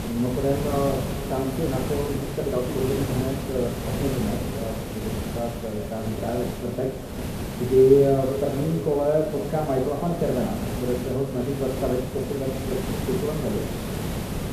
Mimochodem, šanci na to získat další body bude mít hned vlastně dnes, protože podcast vychází právě ve čtvrtek, kdy v prvním kole potká Michaela van Kervena, bude se ho snažit zastavit v cestě za čtvrtým titulem v řadě.